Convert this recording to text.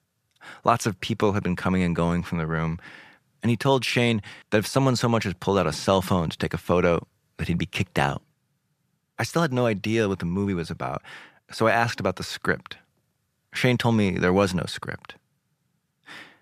Lots of people had been coming and going from the room, and he told Shane that if someone so much as pulled out a cell phone to take a photo, that he'd be kicked out. I still had no idea what the movie was about. So, I asked about the script. Shane told me there was no script.